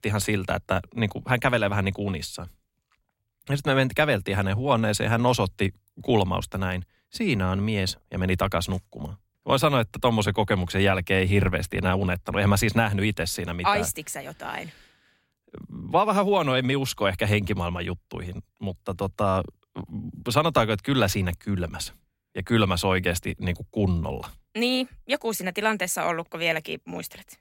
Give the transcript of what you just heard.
ihan siltä, että niin kuin, hän kävelee vähän niin kuin unissa. Ja sitten me meni, käveltiin hänen huoneeseen, ja hän osoitti kulmausta näin. Siinä on mies, ja meni takaisin nukkumaan. Voin sanoa, että tuommoisen kokemuksen jälkeen ei hirveästi enää unettanut. En mä siis nähnyt itse siinä mitään. Paistiks jotain? Vaan vähän huono, ei usko ehkä henkimaailman juttuihin, mutta tota, sanotaanko, että kyllä siinä kylmässä. Ja kylmässä oikeasti niin kuin kunnolla. Niin, joku siinä tilanteessa on ollut, vieläkin muistelet.